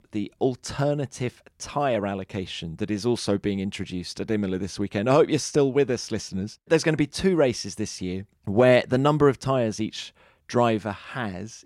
the alternative tyre allocation that is also being introduced at Imola this weekend. I hope you're still with us, listeners. There's going to be two races this year where the number of tyres each driver has